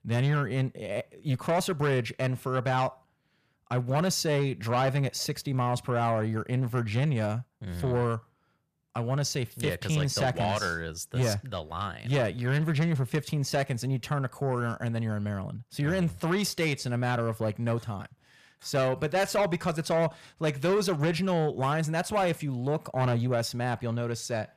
then you're in, you cross a bridge, and for about, I want to say, driving at 60 miles per hour, you're in Virginia mm-hmm. for, I want to say, 15 yeah, like, seconds. The water is the, yeah. s- the line. Yeah, you're in Virginia for 15 seconds, and you turn a corner, and then you're in Maryland. So you're mm-hmm. in three states in a matter of like no time. So, but that's all because it's all like those original lines. And that's why if you look on a US map, you'll notice that.